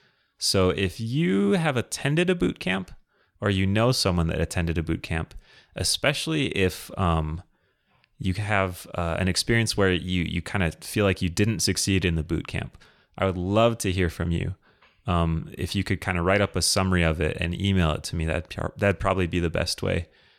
So, if you have attended a boot camp or you know someone that attended a boot camp, especially if um, you have uh, an experience where you you kind of feel like you didn't succeed in the boot camp, I would love to hear from you. Um, if you could kind of write up a summary of it and email it to me, that'd, that'd probably be the best way.